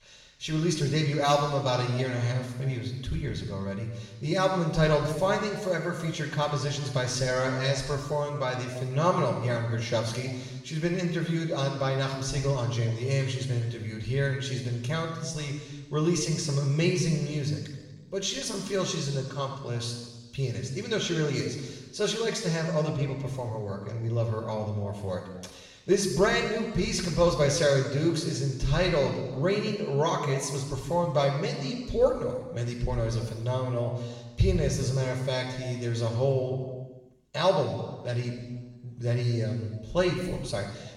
She released her debut album about a year and a half, maybe it was two years ago already. The album entitled "Finding Forever" featured compositions by Sarah, as performed by the phenomenal Yaron Gershovsky. She's been interviewed by Nachum Siegel on Jamie The AM. She's been interviewed here, and she's been countlessly releasing some amazing music. But she doesn't feel she's an accomplished pianist even though she really is so she likes to have other people perform her work and we love her all the more for it this brand new piece composed by Sarah Dukes is entitled raining rockets was performed by Mendy Portnoy mendy portnoy is a phenomenal pianist as a matter of fact he there's a whole album that he that he um, played for sorry